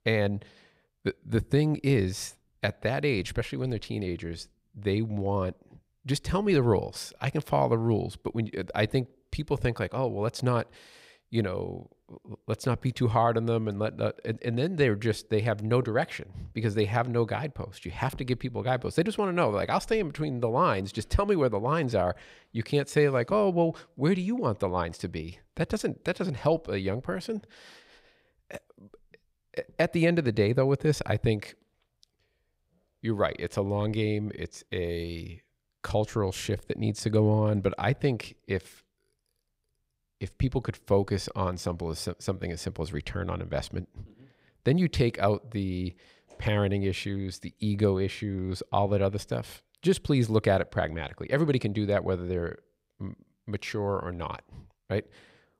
and the, the thing is, at that age, especially when they're teenagers, they want just tell me the rules. I can follow the rules, but when I think people think like, oh, well, let's not, you know, let's not be too hard on them, and let and, and then they're just they have no direction because they have no guideposts. You have to give people guideposts. They just want to know, like, I'll stay in between the lines. Just tell me where the lines are. You can't say like, oh, well, where do you want the lines to be? That doesn't that doesn't help a young person. At the end of the day, though, with this, I think you're right. It's a long game. It's a cultural shift that needs to go on. But I think if if people could focus on something as simple as return on investment, mm-hmm. then you take out the parenting issues, the ego issues, all that other stuff. Just please look at it pragmatically. Everybody can do that, whether they're mature or not. Right?